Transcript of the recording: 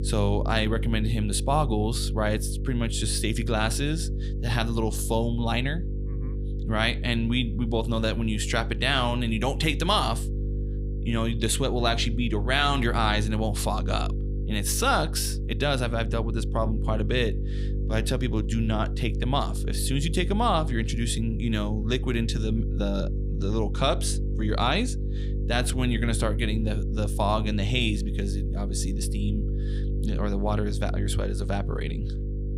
so i recommended him the spoggles right it's pretty much just safety glasses that have a little foam liner mm-hmm. right and we we both know that when you strap it down and you don't take them off you know the sweat will actually beat around your eyes and it won't fog up and it sucks it does i've, I've dealt with this problem quite a bit but I tell people do not take them off. As soon as you take them off, you're introducing, you know, liquid into the the, the little cups for your eyes. That's when you're going to start getting the the fog and the haze because it, obviously the steam or the water is va- your sweat is evaporating.